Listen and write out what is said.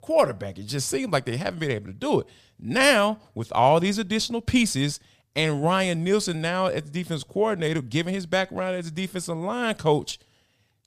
quarterback. It just seemed like they haven't been able to do it. Now with all these additional pieces. And Ryan Nielsen now as the defense coordinator, given his background as a defensive line coach,